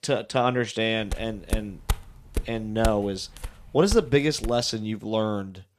to, to understand and and and know is what is the biggest lesson you've learned